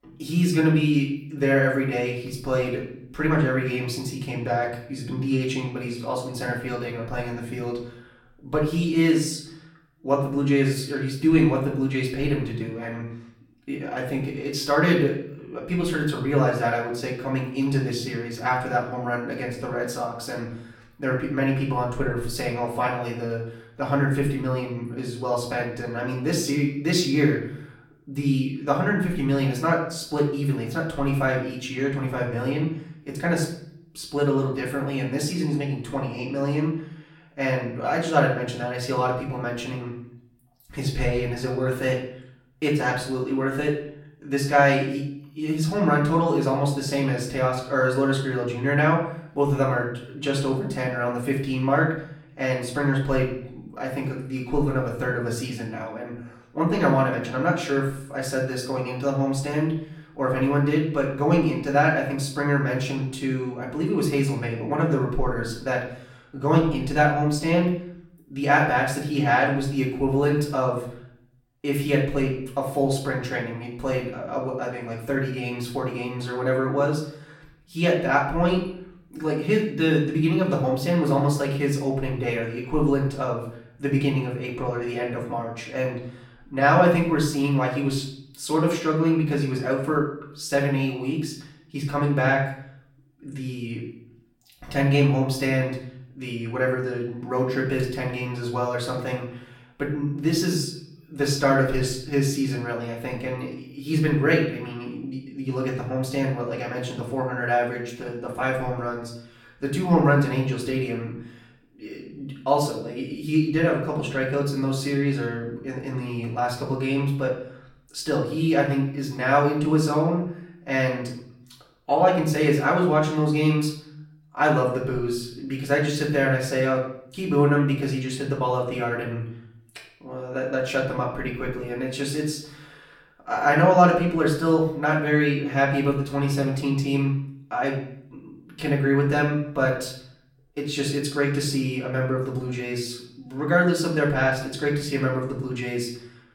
he's gonna be there every day. He's played pretty much every game since he came back. He's been DHing, but he's also been center fielding or playing in the field. But he is what the Blue Jays or he's doing what the Blue Jays paid him to do, and. I think it started. People started to realize that. I would say coming into this series after that home run against the Red Sox, and there are many people on Twitter saying, "Oh, finally, the the hundred fifty million is well spent." And I mean, this this year, the the hundred fifty million is not split evenly. It's not twenty five each year, twenty five million. It's kind of sp- split a little differently. And this season, he's making twenty eight million. And I just thought I'd mention that. I see a lot of people mentioning his pay and is it worth it. It's absolutely worth it. This guy, he his home run total is almost the same as Teosk or as Lourdes Gurriel Jr. Now, both of them are just over ten, around the fifteen mark. And Springer's played, I think, the equivalent of a third of a season now. And one thing I want to mention, I'm not sure if I said this going into the homestand, or if anyone did, but going into that, I think Springer mentioned to, I believe it was Hazel May, but one of the reporters that, going into that homestand, the at bats that he had was the equivalent of. If he had played a full spring training, he'd played, uh, I think, like thirty games, forty games, or whatever it was. He at that point, like his the the beginning of the homestand was almost like his opening day or the equivalent of the beginning of April or the end of March. And now I think we're seeing why he was sort of struggling because he was out for seven eight weeks. He's coming back the ten game homestand, the whatever the road trip is, ten games as well or something. But this is. The start of his his season, really, I think, and he's been great. I mean, you look at the home homestand, well, like I mentioned, the 400 average, the the five home runs, the two home runs in Angel Stadium. Also, like he, he did have a couple strikeouts in those series or in, in the last couple games, but still, he I think is now into his zone. And all I can say is, I was watching those games. I love the booze because I just sit there and I say, "Oh, keep booing him because he just hit the ball out the yard and." Well, that that shut them up pretty quickly, and it's just it's. I know a lot of people are still not very happy about the 2017 team. I can agree with them, but it's just it's great to see a member of the Blue Jays, regardless of their past. It's great to see a member of the Blue Jays